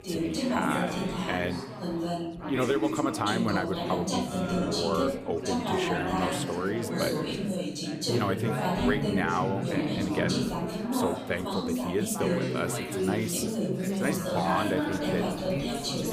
to be had. And you know, there will come a time when I would probably be more open to sharing those stories, but you know, I think right now, and again, so thankful that he is still with us. It's a nice, it's a nice bond. I think that